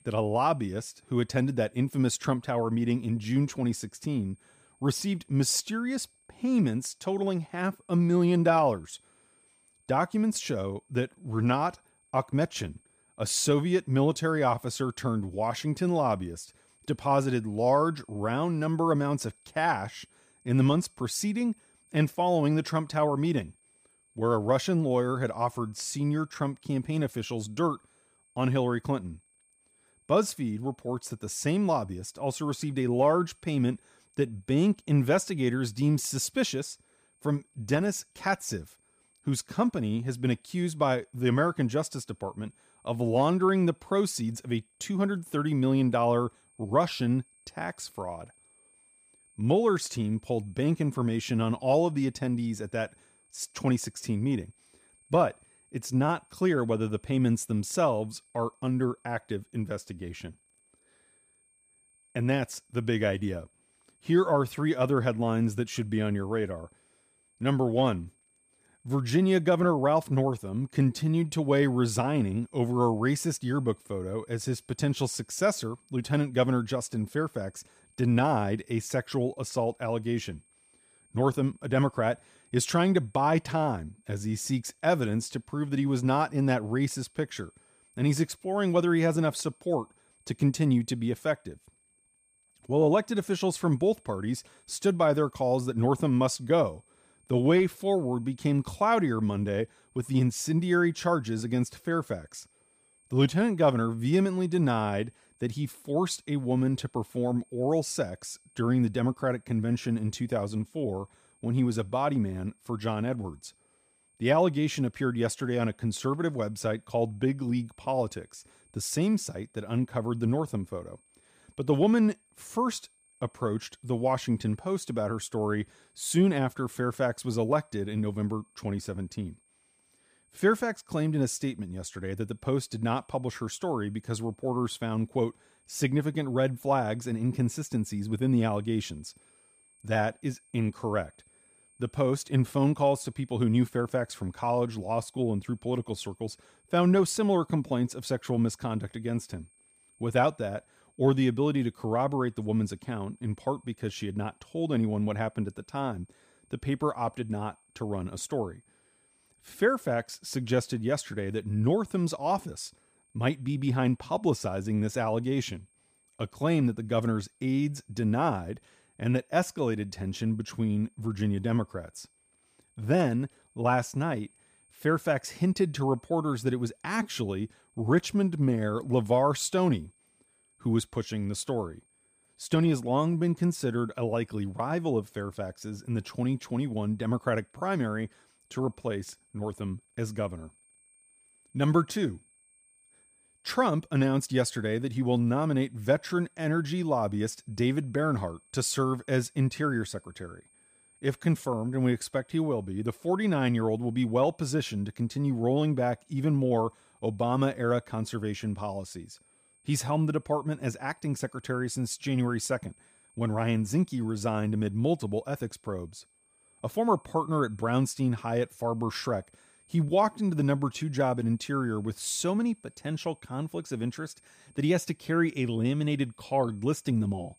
that a lobbyist who attended that infamous Trump Tower meeting in June 2016 received mysterious payments totaling half a million dollars. Documents show that Renat Akhmetchin, a Soviet military officer turned Washington lobbyist, Deposited large round number amounts of cash in the months preceding and following the Trump Tower meeting, where a Russian lawyer had offered senior Trump campaign officials dirt on Hillary Clinton. BuzzFeed reports that the same lobbyist also received a large payment that bank investigators deem suspicious from Dennis Katsev, whose company has been accused by the American Justice Department of laundering the proceeds of a $230 million. Russian tax fraud. Mueller's team pulled bank information on all of the attendees at that 2016 meeting, but it's not clear whether the payments themselves are under active investigation. And that's the big idea. Here are three other headlines that should be on your radar. Number one, Virginia Governor Ralph Northam continued to weigh resigning over a racist yearbook photo as his potential successor, Lieutenant Governor Justin Fairfax, denied a sexual assault allegation. Northam, a Democrat, is trying to buy time as he seeks evidence to prove that he was not in that racist picture, and he's exploring whether he has enough support to continue to be effective. While elected officials from both parties stood by their calls that Northam must go, the way forward became cloudier Monday with the incendiary charges against Fairfax. The lieutenant governor vehemently denied that he forced a woman to perform oral sex during the Democratic convention in 2004 when he was a body man for John Edwards. The allegation appeared yesterday on a conservative website called Big League Politics, the same site that uncovered the Northam photo. But the woman first Approached the Washington Post about her story soon after Fairfax was elected in November 2017. Fairfax claimed in a statement yesterday that the Post did not publish her story because reporters found, quote, significant red flags and inconsistencies within the allegations. That is incorrect. The Post, in phone calls to people who knew Fairfax from college, law school, and through political circles, found no similar complaints of sexual misconduct against him. Without that, or the ability to corroborate the woman's account, in part because she had not told anyone what happened at the time, the paper opted not to run a story. Fairfax suggested yesterday that Northam's office might be behind publicizing this allegation, a claim that the governor's aides denied and that escalated tension between Virginia Democrats. Then, last night, Fairfax hinted to reporters that it was actually Richmond Mayor LeVar Stoney. Who was pushing the story. Stoney has long been considered a likely rival of Fairfax's in the 2021 Democratic primary to replace Northam as governor. Number two Trump announced yesterday that he will nominate veteran energy lobbyist David Bernhardt to serve as Interior Secretary. If confirmed, and we expect he will be, the 49 year old will be well positioned to continue rolling back even more Obama era conservation policies. He's helmed the department as acting secretary since January 2nd, when Ryan Zinke resigned amid multiple ethics probes. A former partner at Brownstein Hyatt Farber Shrek, he walked into the number two job at in Interior with so many potential conflicts of interest that he has to carry a laminated card listing them all.